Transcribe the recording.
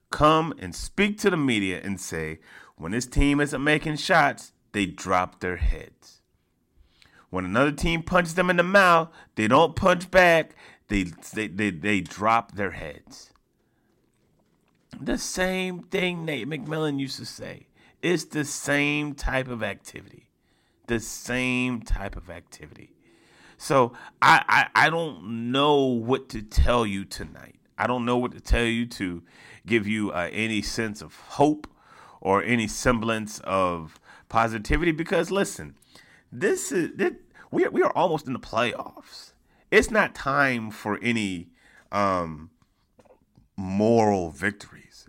come and speak to the media and say when his team isn't making shots they drop their heads. When another team punches them in the mouth they don't punch back they they, they they drop their heads The same thing Nate Mcmillan used to say it's the same type of activity the same type of activity So I I, I don't know what to tell you tonight i don't know what to tell you to give you uh, any sense of hope or any semblance of positivity because listen this is this, we, are, we are almost in the playoffs it's not time for any um, moral victories